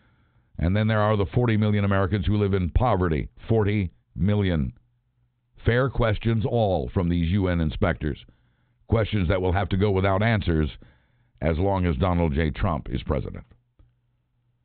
And then there are the 40 million Americans who live in poverty 40 million. Fair questions, all from these U.N. inspectors. Questions that will have to go without answers. As long as Donald J. Trump is president.